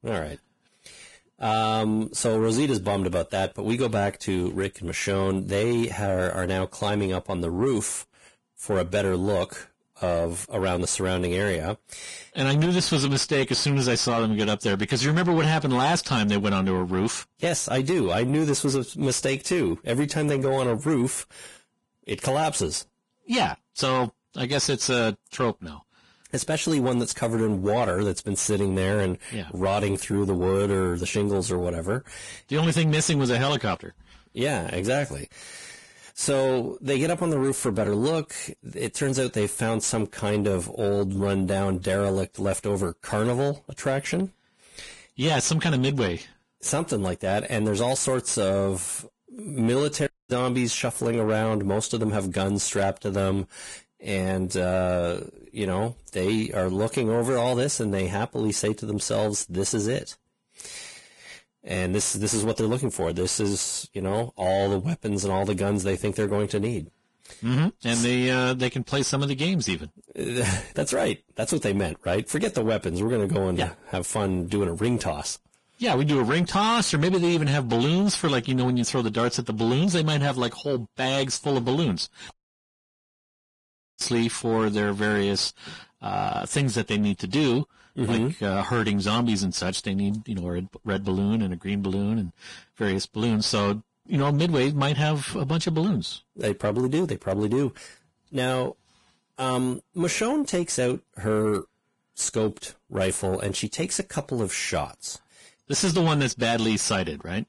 All right. Um, so Rosita's bummed about that, but we go back to Rick and Michonne. They are are now climbing up on the roof for a better look of around the surrounding area. And I knew this was a mistake as soon as I saw them get up there because you remember what happened last time they went onto a roof. Yes, I do. I knew this was a mistake too. Every time they go on a roof, it collapses. Yeah. So I guess it's a trope now. Especially one that's covered in water that's been sitting there and yeah. rotting through the wood or the shingles or whatever. The only thing missing was a helicopter. Yeah, exactly. So they get up on the roof for a better look. It turns out they found some kind of old, rundown, derelict, leftover carnival attraction. Yeah, some kind of midway. Something like that. And there's all sorts of military zombies shuffling around. Most of them have guns strapped to them. And uh, you know they are looking over all this, and they happily say to themselves, "This is it." And this this is what they're looking for. This is you know all the weapons and all the guns they think they're going to need. Mm-hmm. And so, they uh, they can play some of the games even. Uh, that's right. That's what they meant, right? Forget the weapons. We're gonna go and yeah. have fun doing a ring toss. Yeah, we do a ring toss, or maybe they even have balloons for like you know when you throw the darts at the balloons. They might have like whole bags full of balloons. obviously for their various uh things that they need to do mm-hmm. like uh, herding zombies and such they need you know a red balloon and a green balloon and various balloons so you know midway might have a bunch of balloons they probably do they probably do now um Michonne takes out her scoped rifle and she takes a couple of shots this is the one that's badly sighted right